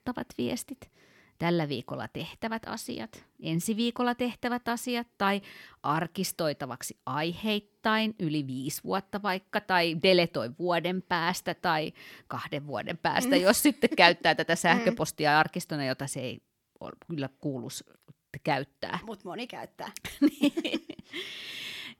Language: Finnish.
viestit, Tällä viikolla tehtävät asiat, ensi viikolla tehtävät asiat tai arkistoitavaksi aiheittain yli viisi vuotta vaikka, tai veletoi vuoden päästä tai kahden vuoden päästä, jos sitten käyttää tätä sähköpostia arkistona, jota se ei kyllä kuulu käyttää. Mutta moni käyttää.